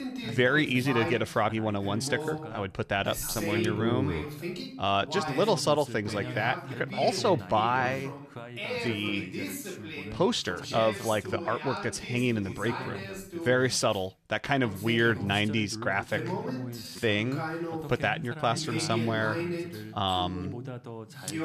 very easy to get a froggy 101 sticker i would put that up somewhere in your room Ooh. Uh, just little subtle things like that you could also buy the poster of like the artwork that's hanging in the break room very subtle that kind of weird 90s graphic thing put that in your classroom somewhere um